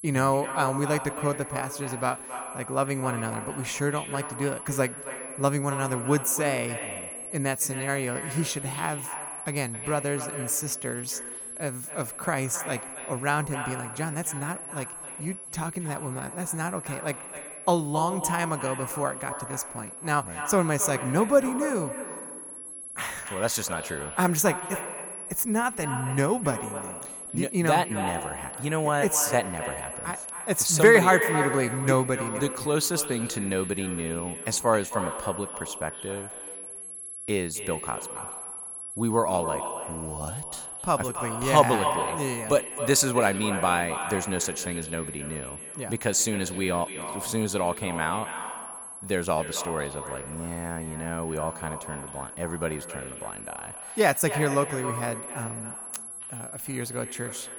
You know, um, we like to quote the passages about like loving one another, but we sure don't like to do it because like loving one another would say mm-hmm. in that scenario he should have. Again, brothers and sisters of of Christ, like around him, being like, John, that's not like you talking to that woman, that's not okay. Like a long time ago before it got to this point. Now, someone might say, Nobody knew. Well, that's just not true. I'm just like, It's, it's not that nobody knew. No, you, you know, that never happened. You know what? It's, that never happens. I, it's somebody, very hard for me to believe. Nobody the, knew. The closest thing to nobody knew, as far as from a public perspective, is Bill Cosby. We were all like, "What publicly? Said, yeah, publicly." Yeah, yeah. But this is what I mean by "there's no such thing as nobody knew." Yeah, because soon as we all, as soon as it all came out, there's all the stories of like, "Yeah, you know, we all kind of turned a blind. Everybody's turning a blind eye." Yeah, it's like here locally, we had um, uh, a few years ago at church,